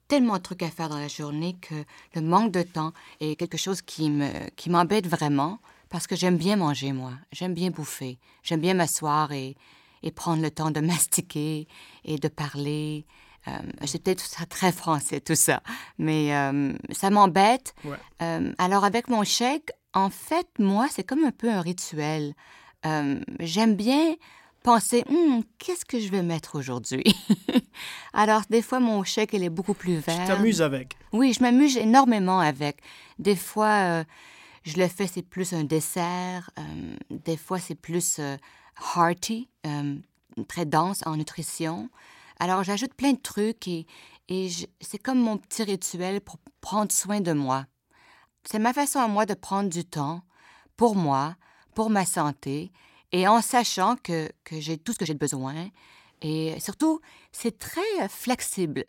tellement de trucs à faire dans la journée que le manque de temps est quelque chose qui, me, qui m'embête vraiment parce que j'aime bien manger moi, j'aime bien bouffer, j'aime bien m'asseoir et, et prendre le temps de mastiquer et de parler. Euh, c'est peut-être ça très français tout ça, mais euh, ça m'embête. Ouais. Euh, alors avec mon chèque, en fait moi c'est comme un peu un rituel. Euh, j'aime bien... Penser, qu'est-ce que je vais mettre aujourd'hui? Alors, des fois, mon chèque, il est beaucoup plus vert. Tu t'amuses avec? Oui, je m'amuse énormément avec. Des fois, euh, je le fais, c'est plus un dessert. Euh, des fois, c'est plus euh, hearty, euh, très dense en nutrition. Alors, j'ajoute plein de trucs et, et je, c'est comme mon petit rituel pour prendre soin de moi. C'est ma façon à moi de prendre du temps pour moi, pour ma santé. Et en sachant que, que j'ai tout ce que j'ai de besoin. Et surtout, c'est très flexible.